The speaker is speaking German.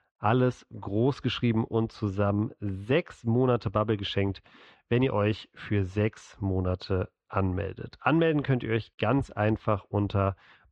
alles groß geschrieben und zusammen sechs Monate Bubble geschenkt, wenn ihr euch für sechs Monate anmeldet. Anmelden könnt ihr euch ganz einfach unter